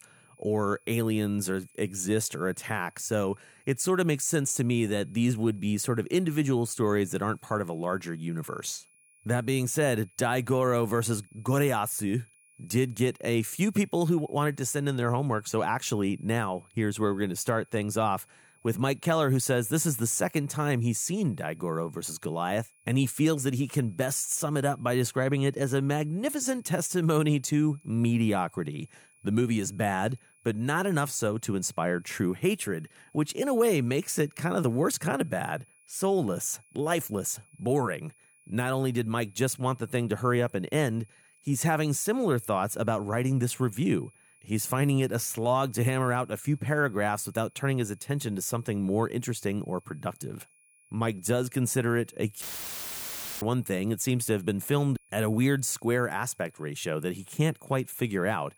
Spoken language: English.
or aliens or exist or attack. So it sort of makes sense to me that these would be sort of individual stories that aren't part of a larger universe. That being said, Daigoro versus Goreasu did get a few people who wanted to send in their homework. So actually, now here's where we're going to start things off with Mike Keller, who says this is the second time he's seen Daigoro versus Goliath, and he feels that he can best sum it up by describing it as a magnificent testimony to mediocrity. The movie is bad. But not enough so to inspire true hatred, which in a way makes it kind of the worst kind of bad, soulless, lifeless, boring. Not only did Mike just want the thing to hurry up and end, he's having similar thoughts about writing this review. He's finding it a slog to hammer out a few paragraphs without turning his attention to something more interesting or productive. Mike does consider it a curiosity. one thing, it seems to have been filmed. At a weird square aspect ratio that he can't quite figure out.